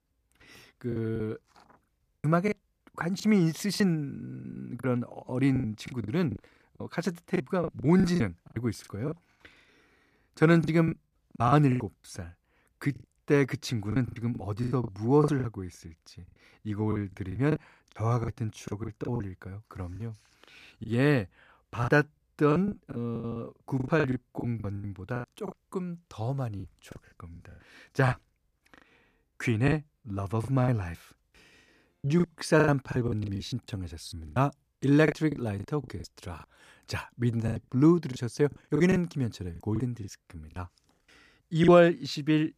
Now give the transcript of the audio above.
그 음악에 관심이 있으신 그런 어린 친구들은 카세트테이프가 뭔지는 알고 있을 거예요. 저는 지금 47살. 그때 그 친구는 지금 어디서 무엇을 하고 있을지 이걸 들으면 저와 같은 추억을 떠올릴까요? 그럼요. 이게 바다 하여 어, 9860번님보다 조금 더 많이 추억할 겁니다. 자, 퀸의 Love of My Life. 6438번님이 신청하셨습니다. Electric Light Orchestra. 자, Midnight Blue 들으셨어요. 여기는 김현철의 골든디스크입니다. 2월 20일